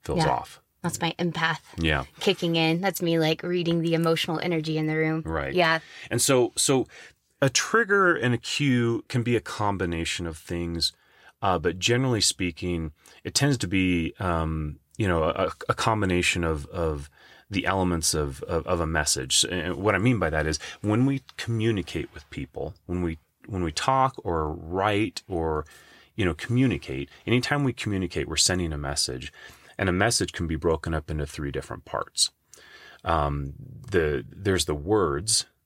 fills yeah. off that's my empath yeah kicking in that's me like reading the emotional energy in the room right yeah and so so a trigger and a cue can be a combination of things uh, but generally speaking it tends to be um, you know, a, a combination of, of the elements of of, of a message. And what I mean by that is, when we communicate with people, when we when we talk or write or you know communicate, anytime we communicate, we're sending a message, and a message can be broken up into three different parts. Um, the there's the words